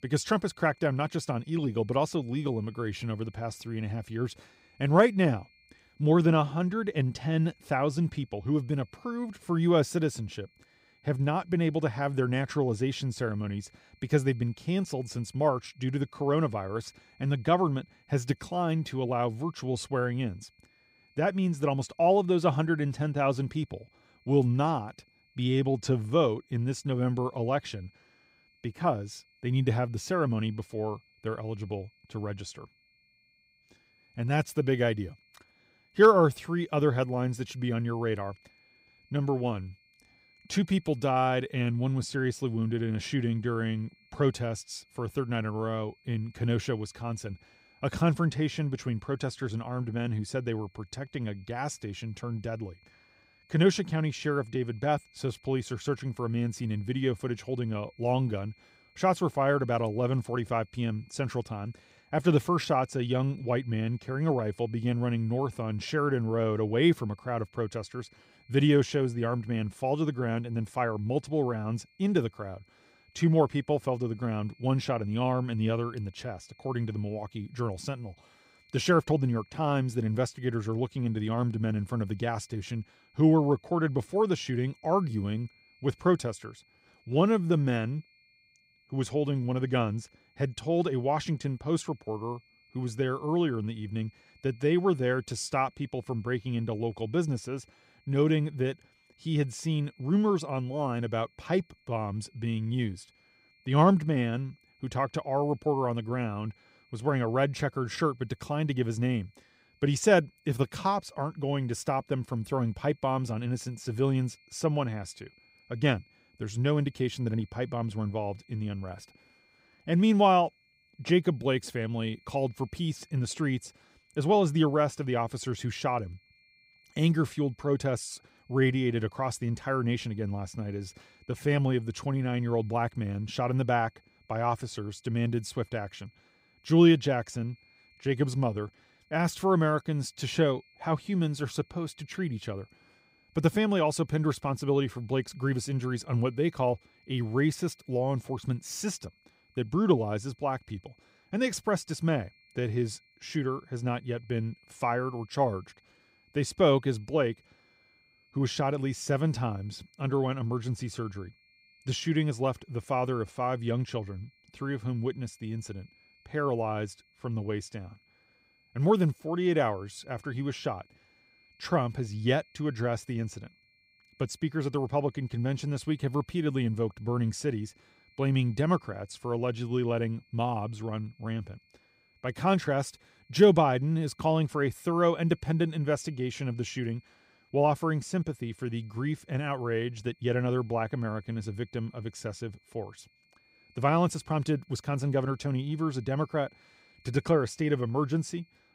because Trump has cracked down not just on illegal, but also legal immigration over the past three and a half years. And right now, more than 110,000 people who have been approved for U.S. citizenship. Have not been able to have their naturalization ceremonies because they've been canceled since March due to the coronavirus, and the government has declined to allow virtual swearing ins. That means that almost all of those 110,000 people will not be able to vote in this November election because they need to have the ceremony before they're eligible to register. And that's the big idea. Here are three other headlines that should be on your radar. Number one, Two people died and one was seriously wounded in a shooting during protests for a third night in a row in Kenosha, Wisconsin. A confrontation between protesters and armed men who said they were protecting a gas station turned deadly. Kenosha County Sheriff David Beth says police are searching for a man seen in video footage holding a long gun. Shots were fired about 11:45 p.m. Central Time. After the first shots, a young white man carrying a rifle began running north on Sheridan Road away from a crowd of protesters. Video shows the armed man fall to the ground and then fire multiple rounds into the crowd. Two more people fell to the ground, one shot in the arm and the other in the chest. According to the Milwaukee Journal Sentinel, the sheriff told the New York Times that investigators are looking into the armed men in front of the gas station who were recorded before the shooting arguing with protesters. One of the men who was holding one of the guns had told a Washington Post reporter who was there earlier in the evening that they were there to stop people from breaking into local businesses, noting that he had seen rumors online about pipe bombs being used. The armed man who talked to our reporter on the ground was wearing a red checkered shirt but declined to give his name. But he said if the cops aren't going to stop them from throwing pipe bombs on innocent civilians, someone has to. Again, there's no indication that any pipe bombs were involved in the unrest. And meanwhile, Jacob Blake's family called for peace in the streets, as well as the arrest of the officers who shot him. Anger fueled protests radiated across the entire nation again last night as the family of the 29 year old black man, shot in the back by officers, demanded swift action. Julia Jackson, Jacob's mother, asked for Americans to show how humans are supposed to treat each other. But the family also pinned responsibility for Blake's grievous injuries on what they call a racist law enforcement system that brutalizes black people. And they expressed dismay that his shooter has not yet been fired or charged. They spoke as Blake, who was shot at least seven times, underwent emergency surgery. The shooting has left the father of five young children, three of whom witnessed the incident, paralyzed from the waist down. And more than 48 hours after he was shot, Trump has yet to address the incident, but speakers at the Republican convention this week have repeatedly invoked burning cities, blaming Democrats for allegedly letting mobs run rampant. By contrast, Joe Biden is calling for a thorough and independent investigation of the shooting while offering sympathy for the grief and outrage that yet another black American is a victim of excessive force. The violence has prompted Wisconsin governor Tony Evers, a Democrat, to declare a state of emergency.